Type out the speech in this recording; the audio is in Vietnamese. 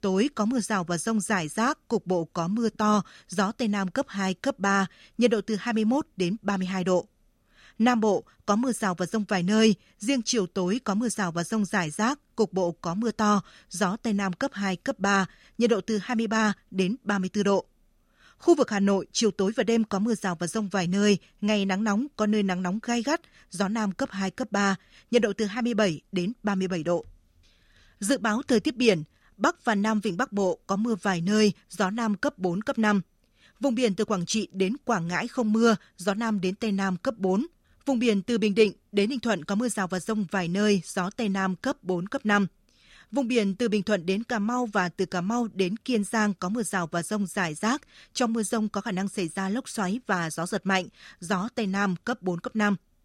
tối có mưa rào và rông rải rác, cục bộ có mưa to, gió Tây Nam cấp 2, cấp 3, nhiệt độ từ 21 đến 32 độ. Nam Bộ có mưa rào và rông vài nơi, riêng chiều tối có mưa rào và rông rải rác, cục bộ có mưa to, gió Tây Nam cấp 2, cấp 3, nhiệt độ từ 23 đến 34 độ. Khu vực Hà Nội, chiều tối và đêm có mưa rào và rông vài nơi, ngày nắng nóng, có nơi nắng nóng gai gắt, gió Nam cấp 2, cấp 3, nhiệt độ từ 27 đến 37 độ. Dự báo thời tiết biển, Bắc và Nam Vịnh Bắc Bộ có mưa vài nơi, gió Nam cấp 4, cấp 5. Vùng biển từ Quảng Trị đến Quảng Ngãi không mưa, gió Nam đến Tây Nam cấp 4, Vùng biển từ Bình Định đến Ninh Thuận có mưa rào và rông vài nơi, gió Tây Nam cấp 4, cấp 5. Vùng biển từ Bình Thuận đến Cà Mau và từ Cà Mau đến Kiên Giang có mưa rào và rông rải rác. Trong mưa rông có khả năng xảy ra lốc xoáy và gió giật mạnh, gió Tây Nam cấp 4, cấp 5.